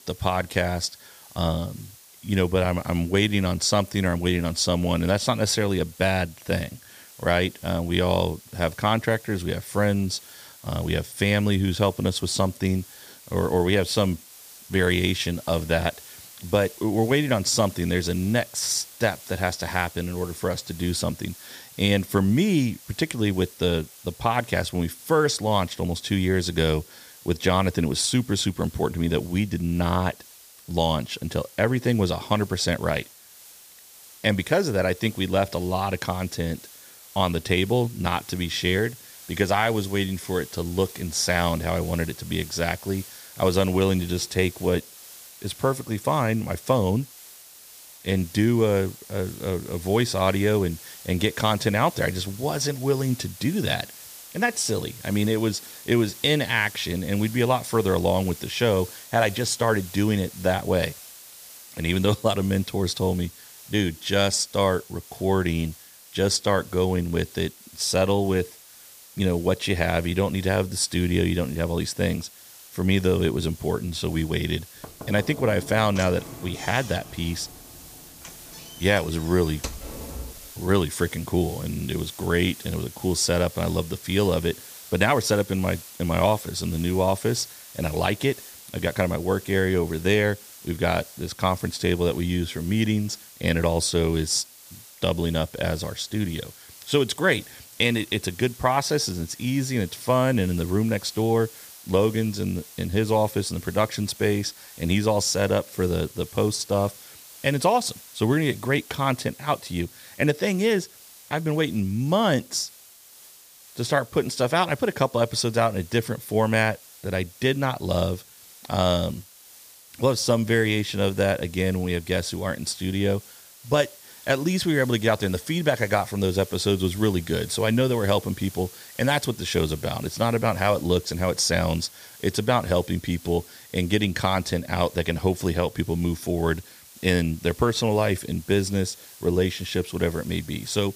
the podcast. Um, You know, but I'm I'm waiting on something or I'm waiting on someone, and that's not necessarily a bad thing, right? Uh, we all have contractors, we have friends, uh, we have family who's helping us with something, or or we have some variation of that but we're waiting on something there's a next step that has to happen in order for us to do something and for me particularly with the the podcast when we first launched almost 2 years ago with Jonathan it was super super important to me that we did not launch until everything was 100% right and because of that i think we left a lot of content on the table not to be shared because i was waiting for it to look and sound how i wanted it to be exactly i was unwilling to just take what it's perfectly fine, my phone, and do a, a a voice audio and and get content out there. I just wasn't willing to do that. And that's silly. I mean, it was it was in action and we'd be a lot further along with the show had I just started doing it that way. And even though a lot of mentors told me, dude, just start recording, just start going with it, settle with you know what you have. You don't need to have the studio, you don't need to have all these things for me though it was important so we waited and i think what i found now that we had that piece yeah it was really really freaking cool and it was great and it was a cool setup and i love the feel of it but now we're set up in my in my office in the new office and i like it i've got kind of my work area over there we've got this conference table that we use for meetings and it also is Doubling up as our studio, so it's great, and it, it's a good process, and it's easy, and it's fun. And in the room next door, Logan's in the, in his office in the production space, and he's all set up for the, the post stuff, and it's awesome. So we're gonna get great content out to you. And the thing is, I've been waiting months to start putting stuff out. And I put a couple episodes out in a different format that I did not love. Um, love we'll some variation of that again when we have guests who aren't in studio. But at least we were able to get out there, and the feedback I got from those episodes was really good, so I know that we're helping people, and that's what the show's about. It's not about how it looks and how it sounds. it's about helping people and getting content out that can hopefully help people move forward in their personal life in business relationships, whatever it may be so